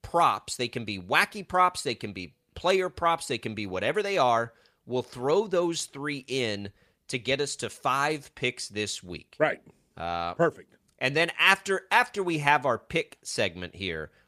props. They can be wacky props, they can be player props, they can be whatever they are. We'll throw those three in. To get us to five picks this week, right? Uh, Perfect. And then after after we have our pick segment here,